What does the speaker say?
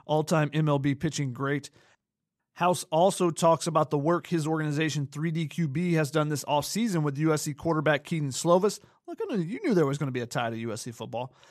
all time MLB pitching great. House also talks about the work his organization, 3DQB, has done this offseason with USC quarterback Keaton Slovis. You knew there was going to be a tie to USC football.